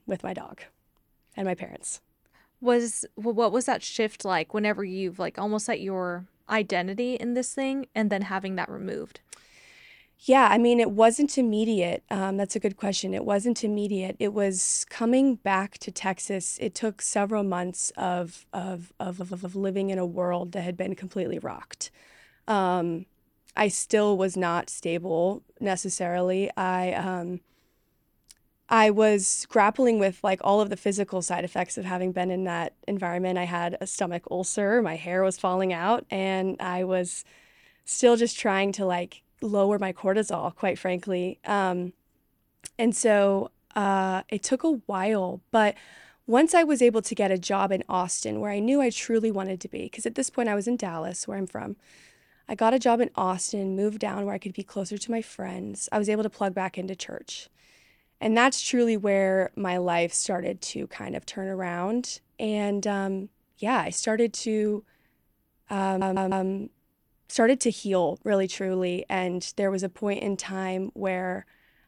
with my dog, and my parents. Was what was that shift like? Whenever you've like almost at your. Identity in this thing, and then having that removed. Yeah, I mean, it wasn't immediate. Um, that's a good question. It wasn't immediate. It was coming back to Texas. It took several months of of of living in a world that had been completely rocked. Um, I still was not stable necessarily. I. Um, I was grappling with like all of the physical side effects of having been in that environment. I had a stomach ulcer, my hair was falling out, and I was still just trying to like lower my cortisol, quite frankly. Um, and so uh, it took a while, but once I was able to get a job in Austin, where I knew I truly wanted to be, because at this point I was in Dallas, where I'm from, I got a job in Austin, moved down where I could be closer to my friends. I was able to plug back into church and that's truly where my life started to kind of turn around and um, yeah i started to um, started to heal really truly and there was a point in time where